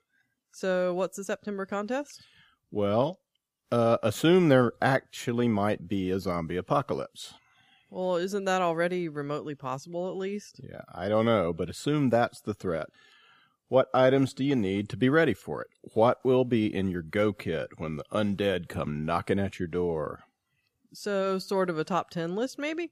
So, what's the September contest? Well, uh assume there actually might be a zombie apocalypse. Well, isn't that already remotely possible at least? Yeah, I don't know, but assume that's the threat. What items do you need to be ready for it? What will be in your go-kit when the undead come knocking at your door? So, sort of a top 10 list maybe?